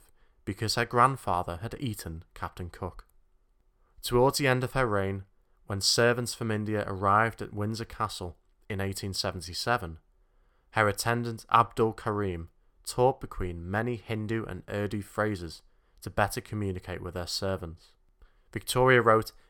because her grandfather had eaten Captain Cook. Towards the end of her reign, when servants from India arrived at Windsor Castle in 1877, her attendant Abdul Karim taught the Queen many Hindu and Urdu phrases to better communicate with their servants. Victoria wrote,